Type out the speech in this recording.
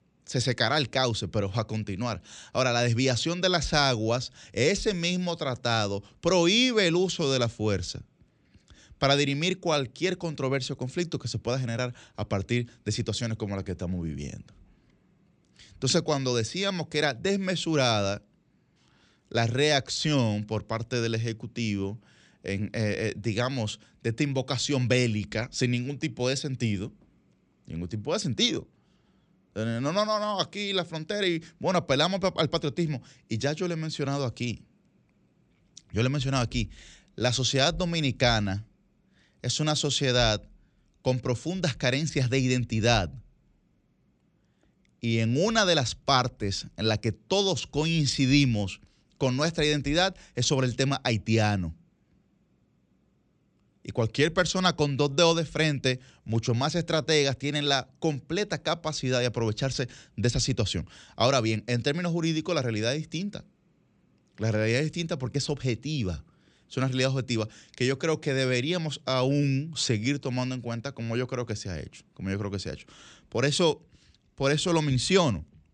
Se secará el cauce, pero va a continuar. Ahora, la desviación de las aguas, ese mismo tratado, prohíbe el uso de la fuerza para dirimir cualquier controversia o conflicto que se pueda generar a partir de situaciones como las que estamos viviendo. Entonces, cuando decíamos que era desmesurada la reacción por parte del Ejecutivo, en, eh, eh, digamos de esta invocación bélica sin ningún tipo de sentido ningún tipo de sentido no no no no aquí la frontera y bueno apelamos al patriotismo y ya yo le he mencionado aquí yo le he mencionado aquí la sociedad dominicana es una sociedad con profundas carencias de identidad y en una de las partes en la que todos coincidimos con nuestra identidad es sobre el tema haitiano y cualquier persona con dos dedos de frente, mucho más estrategas, tienen la completa capacidad de aprovecharse de esa situación. Ahora bien, en términos jurídicos la realidad es distinta. La realidad es distinta porque es objetiva. Es una realidad objetiva que yo creo que deberíamos aún seguir tomando en cuenta como yo creo que se ha hecho, como yo creo que se ha hecho. Por eso, por eso lo menciono.